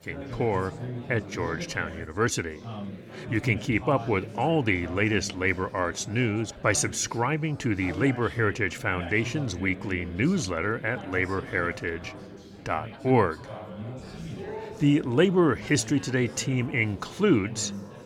Poor at Georgetown University you can keep up with all the latest labor arts news by subscribing to the labor heritage foundation's weekly newsletter at laborheritage.org the labor history today team includes